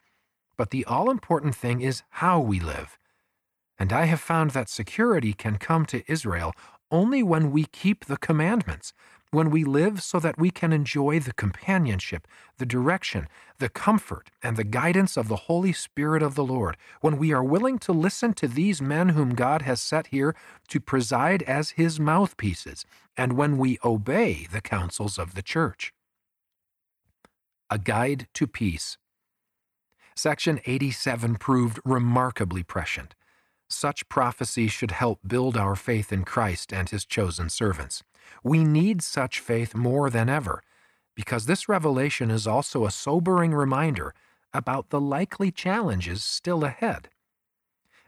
but the all important thing is how we live. And I have found that security can come to Israel only when we keep the commandments, when we live so that we can enjoy the companionship, the direction, the comfort, and the guidance of the Holy Spirit of the Lord, when we are willing to listen to these men whom God has set here to preside as his mouthpieces, and when we obey the counsels of the Church. A Guide to Peace Section 87 proved remarkably prescient. Such prophecy should help build our faith in Christ and his chosen servants. We need such faith more than ever, because this revelation is also a sobering reminder about the likely challenges still ahead.